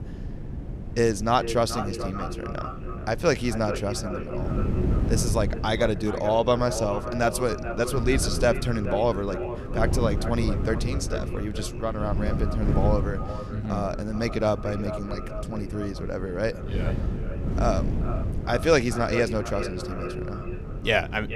is not trusting his teammates right now. I feel like he's not trusting them at all. This is like I got to do it all by myself, and that's what that's what leads to Steph turning the ball over. Like back to like twenty thirteen Steph, where he would just run around rampant, turn the ball over, uh, mm-hmm. and then make it up by making like twenty threes, whatever. Right? Yeah. Um, I feel like he's not. He has no trust in his teammates right now. Yeah. I